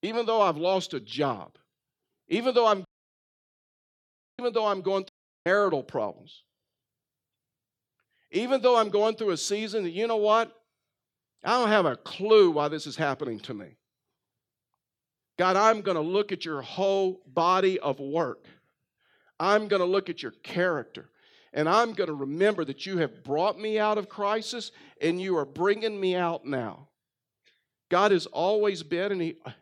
even though I've lost a job, even though I'm even though I'm going through marital problems, even though I'm going through a season that you know what? I don't have a clue why this is happening to me. God, I'm going to look at your whole body of work. I'm going to look at your character. And I'm going to remember that you have brought me out of crisis and you are bringing me out now. God has always been and He,